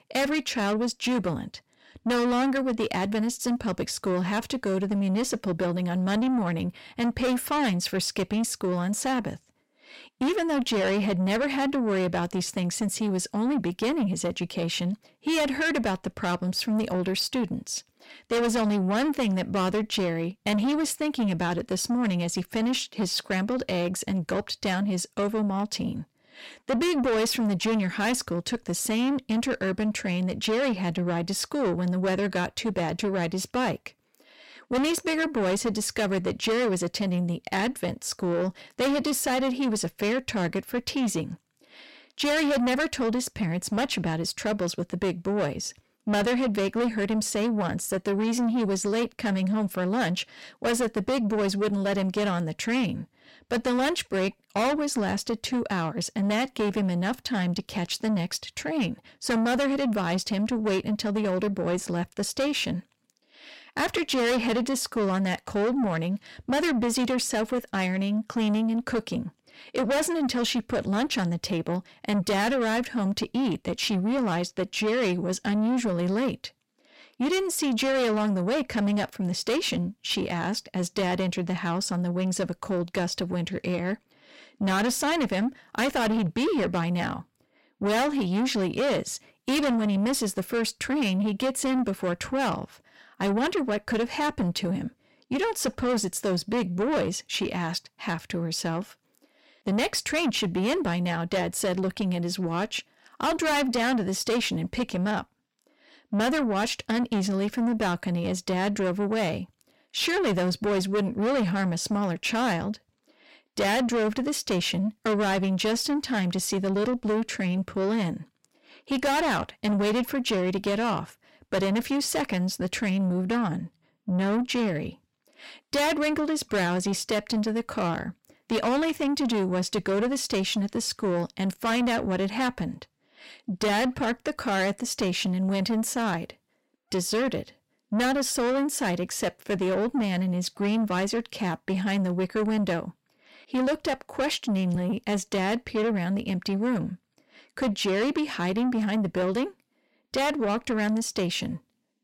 every child was jubilant. No longer would the Adventists in public school have to go to the Municipal Building on Monday morning and pay fines for skipping school on Sabbath. Even though Jerry had never had to worry about these things since he was only beginning his education, he had heard about the problems from the older students. There was only one thing that bothered Jerry, and he was thinking about it this morning as he finished his scrambled eggs and gulped down his ovo maltine. The big boys from the junior high school took the same interurban train that Jerry had to ride to school when the weather got too bad to ride his bike. When these bigger boys had discovered that Jerry was attending the Advent school, they had decided he was a fair target for teasing. Jerry had never told his parents much about his troubles with the big boys. Mother had vaguely heard him say once that the reason he was late coming home for lunch was that the big boys wouldn't let him get on the train. But the lunch break always lasted two hours, and that gave him enough time to catch the next train, so Mother had advised him to wait until the older boys left the station. After Jerry headed to school on that cold morning, Mother busied herself with ironing, cleaning, and cooking. It wasn't until she put lunch on the table and Dad arrived home to eat that she realized that Jerry was unusually late. You didn't see Jerry along the way coming up from the station, she asked as Dad entered the house on the wings of a cold gust of winter air. Not a sign of him. I thought he'd be here by now. Well, he usually is. Even when he misses the first train, he gets in before twelve. I wonder what could have happened to him. You don't suppose it's those big boys? she asked, half to herself. The next train should be in by now, Dad said, looking at his watch. I'll drive down to the station and pick him up. Mother watched uneasily from the balcony as Dad drove away. Surely those boys wouldn't really harm a smaller child. Dad drove to the station, arriving just in time to see the little blue train pull in. He got out and waited for Jerry to get off. But in a few seconds the train moved on. No Jerry. Dad wrinkled his brow as he stepped into the car. The only thing to do was to go to the station at the school and find out what had happened. Dad parked the car at the station and went inside. Deserted. Not a soul in sight except for the old man in his green visored cap behind the wicker window. He looked up questioningly as Dad peered around the empty room. Could Jerry be hiding behind the building? Dad walked around the station.